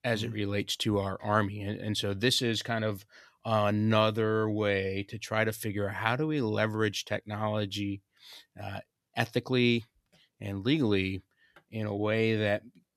it relates to our Army. And, and so this is kind of another way to try to figure out how do we leverage technology uh, ethically and legally in a way that